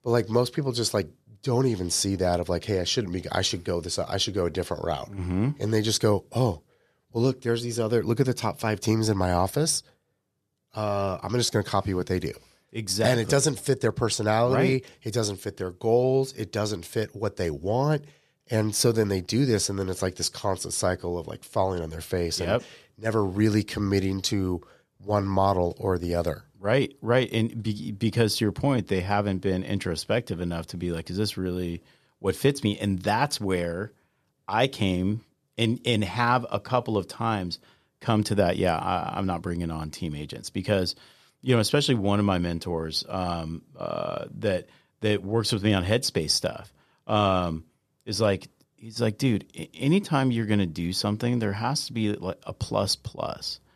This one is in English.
But like most people, just like don't even see that of like, hey, I shouldn't be. I should go this. I should go a different route, mm-hmm. and they just go, oh, well. Look, there's these other. Look at the top five teams in my office. Uh, I'm just going to copy what they do, exactly. And it doesn't fit their personality. Right. It doesn't fit their goals. It doesn't fit what they want. And so then they do this, and then it's like this constant cycle of like falling on their face yep. and never really committing to one model or the other. Right. Right. And be, because to your point, they haven't been introspective enough to be like, "Is this really what fits me?" And that's where I came and and have a couple of times. Come to that. Yeah, I, I'm not bringing on team agents because, you know, especially one of my mentors um, uh, that that works with me on Headspace stuff um, is like he's like, dude, anytime you're going to do something, there has to be like a plus plus